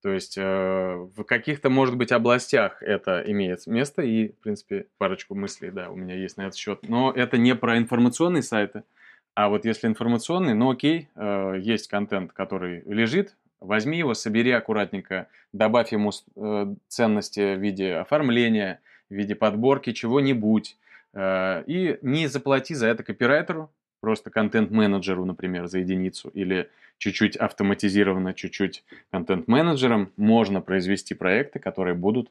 То есть э, в каких-то может быть областях это имеет место и, в принципе, парочку мыслей да у меня есть на этот счет. Но это не про информационные сайты. А вот если информационный, ну окей, э, есть контент, который лежит. Возьми его, собери аккуратненько, добавь ему э, ценности в виде оформления, в виде подборки, чего-нибудь. Э, и не заплати за это копирайтеру, просто контент-менеджеру, например, за единицу. Или чуть-чуть автоматизированно, чуть-чуть контент-менеджером. Можно произвести проекты, которые будут